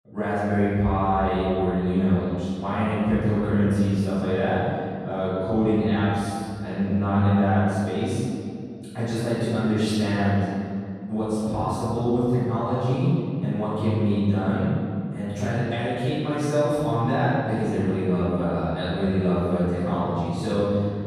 Raspberry Pi or, you know, like just mining cryptocurrency, stuff like that, uh, coding apps. I'm not in that space. I just like to understand what's possible with technology and what can be done. And try to educate myself on that because I really love uh, I really love uh, technology. So uh,